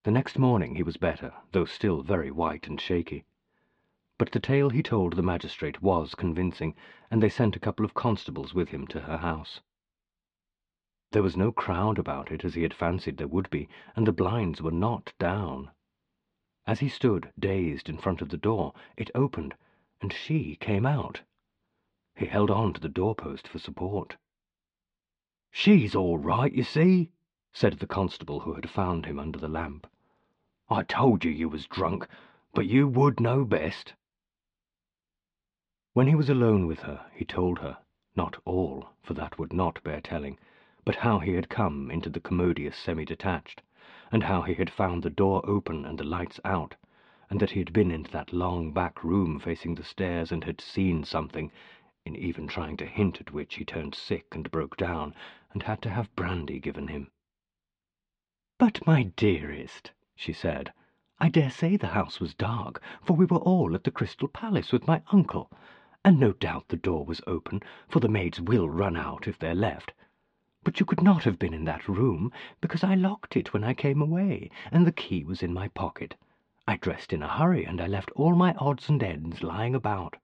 The next morning he was better, though still very white and shaky. But the tale he told the magistrate was convincing, and they sent a couple of constables with him to her house. There was no crowd about it as he had fancied there would be, and the blinds were not down. As he stood, dazed, in front of the door, it opened, and she came out. He held on to the doorpost for support. "'She's all right, you see,' said the constable who had found him under the lamp. "'I told you you was drunk, but you would know best.' When he was alone with her he told her—not all, for that would not bear telling—but how he had come into the commodious semi-detached, and how he had found the door open and the lights out, and that he had been into that long back room facing the stairs and had seen something, in even trying to hint at which he turned sick and broke down, and had to have brandy given him. But, my dearest, she said, I dare say the house was dark, for we were all at the Crystal Palace with my uncle, and no doubt the door was open, for the maids will run out if they're left. But you could not have been in that room, because I locked it when I came away, and the key was in my pocket. I dressed in a hurry, and I left all my odds and ends lying about.